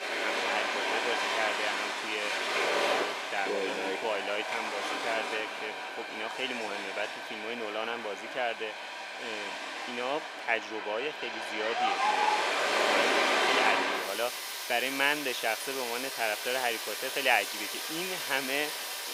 هم تو هری پاتر بازی کرده هم توی در واقع اون توایلایت هم بازی کرده که خب اینا خیلی مهمه بعد تو فیلم های نولان هم بازی کرده اینا تجربه های خیلی زیادیه که واقعا خیلی عجیبه حالا برای من به شخصه به عنوان طرفدار هری پاتر خیلی عجیبه که این همه